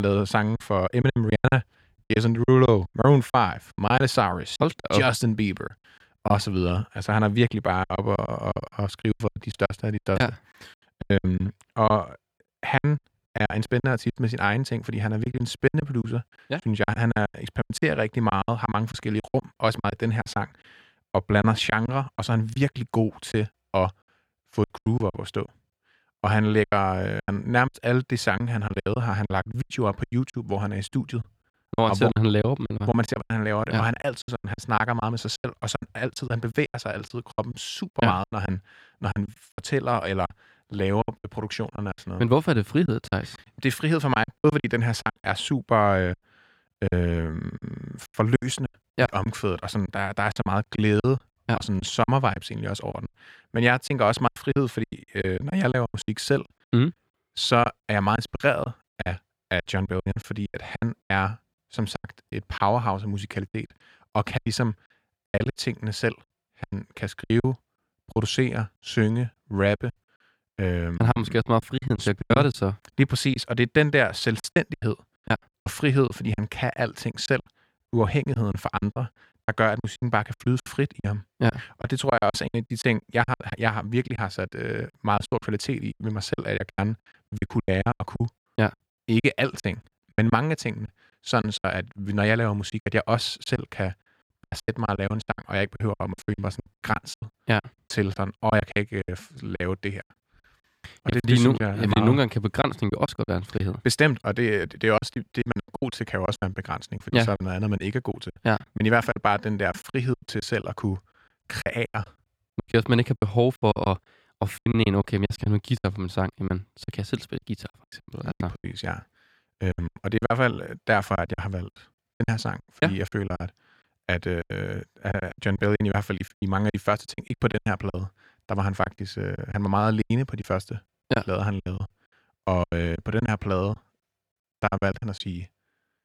lavet sange for Eminem, Rihanna, Jason Derulo, Maroon 5, Miley Cyrus, Justin op. Bieber osv. Altså han er virkelig bare op og skrive for de største af de største. Ja. Øhm, og han er en spændende artist med sin egen ting, fordi han er virkelig en spændende producer, ja. synes jeg. Han eksperimenterer rigtig meget, har mange forskellige rum, også meget i den her sang, og blander genrer. Og så er han virkelig god til at få et groove op at stå. Og han lægger han, nærmest alle de sange, han har lavet, har han lagt videoer på YouTube, hvor han er i studiet. Nå, og og, siger, når man ser, hvordan han laver dem, eller hvad? Hvor man ser, hvordan han laver det. Ja. Og han, er altid sådan, han snakker meget med sig selv, og så han, altid, han bevæger sig altid kroppen super ja. meget, når han, når han fortæller eller laver produktionerne og sådan noget. Men hvorfor er det frihed, Thijs? Det er frihed for mig, både fordi den her sang er super øh, øh, forløsende ja. omkvædet, og sådan, der, der er så meget glæde. Ja. Og sådan en sommer-vibes egentlig også orden. Men jeg tænker også meget frihed, fordi øh, når jeg laver musik selv, mm. så er jeg meget inspireret af, af John Bellion, fordi at han er som sagt et powerhouse af musikalitet, og kan ligesom alle tingene selv. Han kan skrive, producere, synge, rappe. Øh, han har måske også meget frihed til at gøre det så. Lige præcis, og det er den der selvstændighed ja. og frihed, fordi han kan alting selv, uafhængigheden for andre der gør at musikken bare kan flyde frit i ham. Ja. Og det tror jeg også er en af de ting, jeg har, jeg har virkelig har sat øh, meget stor kvalitet i ved mig selv, at jeg gerne vil kunne lære og kunne ja. ikke alt men mange af tingene sådan så, at når jeg laver musik, at jeg også selv kan bare sætte mig og lave en sang og jeg ikke behøver at, at føle mig sådan begrænset ja. til sådan, og jeg kan ikke øh, lave det her. Ja, fordi nu, ja, det kan begrænsning kan jo også godt være en frihed. Bestemt, og det, det det er også det man er god til kan jo også være en begrænsning, fordi ja. så er der noget andet man ikke er god til. Ja. Men i hvert fald bare den der frihed til selv at kunne kreere. Måske også man ikke har behov for at at finde en okay, men jeg skal have en guitar for min sang, jamen, Så kan jeg selv spille guitar for eksempel. Lige altså. præcis, ja. Øhm, og det er i hvert fald derfor at jeg har valgt den her sang, fordi ja. jeg føler at at uh, John Bellion i hvert fald i, i mange af de første ting ikke på den her plade der var han faktisk øh, han var meget alene på de første ja. plader han lavede og øh, på den her plade der valgte han at sige